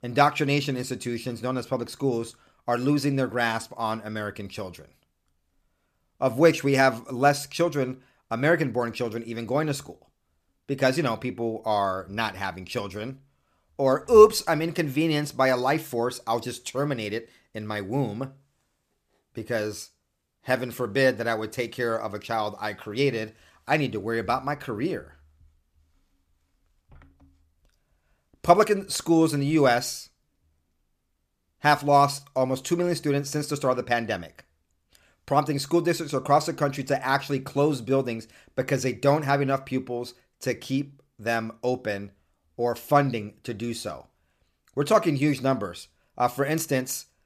indoctrination institutions known as public schools are losing their grasp on American children, of which we have less children, American born children, even going to school. Because, you know, people are not having children. Or, oops, I'm inconvenienced by a life force. I'll just terminate it in my womb. Because heaven forbid that I would take care of a child I created. I need to worry about my career. Public schools in the US have lost almost 2 million students since the start of the pandemic, prompting school districts across the country to actually close buildings because they don't have enough pupils. To keep them open or funding to do so. We're talking huge numbers. Uh, For instance,